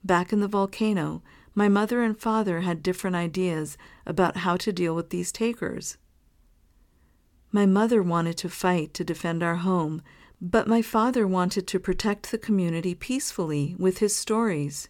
back in the volcano, my mother and father had different ideas about how to deal with these takers. My mother wanted to fight to defend our home, but my father wanted to protect the community peacefully with his stories.